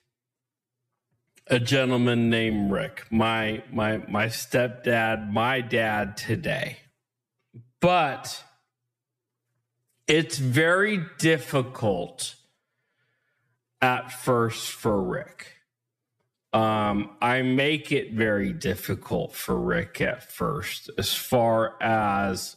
a gentleman named Rick my my my stepdad, my dad today. But it's very difficult at first for Rick. Um, I make it very difficult for Rick at first as far as